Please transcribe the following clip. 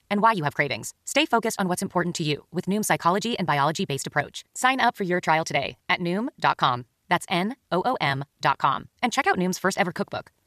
and why you have cravings. Stay focused on what's important to you with Noom's psychology and biology based approach. Sign up for your trial today at Noom.com. That's N O O M.com. And check out Noom's first ever cookbook,